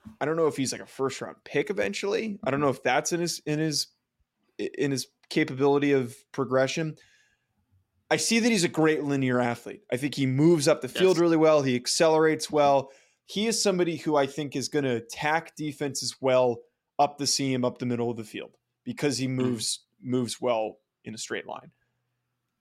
i don't know if he's like a first-round pick eventually i don't know if that's in his in his in his capability of progression i see that he's a great linear athlete i think he moves up the field yes. really well he accelerates well he is somebody who i think is going to attack defenses well up the seam up the middle of the field because he moves mm-hmm. moves well in a straight line